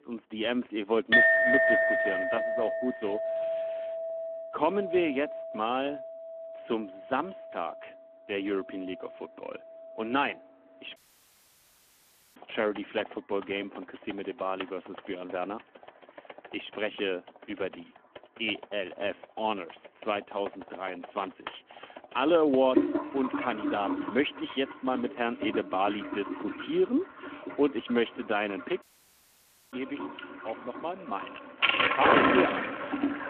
uns DMs, ihr wollt mitdiskutieren, das ist auch gut so, kommen wir jetzt mal zum Samstag der European League of Football. Und nein, ich spreche das Charity Flag Football Game von Casimiro de Bali versus Björn Werner, ich spreche über die... ELF Honors 2023. Alle Awards und Kandidaten möchte ich jetzt mal mit Herrn Edebali diskutieren und ich möchte deinen Pick gebe ich auch nochmal meinen. Fangen wir an